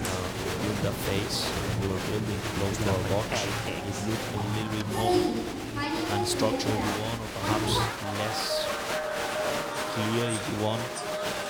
the build-up phase when we were building close to our box, it looked a little bit more unstructured, if you want, or perhaps less clear, if you want.